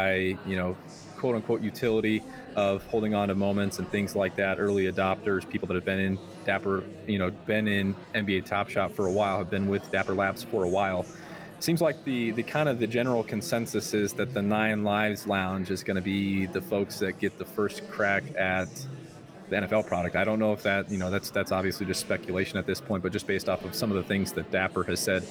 you know, quote unquote, utility of holding on to moments and things like that. Early adopters, people that have been in Dapper, you know, been in NBA Top shop for a while, have been with Dapper Labs for a while. Seems like the the kind of the general consensus is that the Nine Lives Lounge is gonna be the folks that get the first crack at. The nfl product i don't know if that you know that's that's obviously just speculation at this point but just based off of some of the things that dapper has said